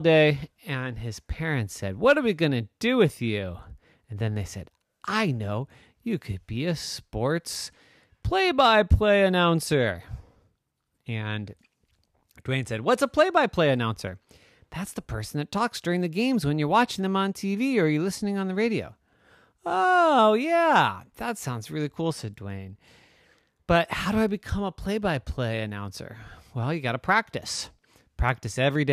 day. And his parents said, "What are we gonna do with you?" And then they said, "I know you could be a sports play-by-play announcer." And Dwayne said, "What's a play-by-play announcer?" That's the person that talks during the games when you're watching them on TV or you're listening on the radio. Oh, yeah. That sounds really cool said Dwayne. But how do I become a play-by-play announcer? Well, you got to practice. Practice every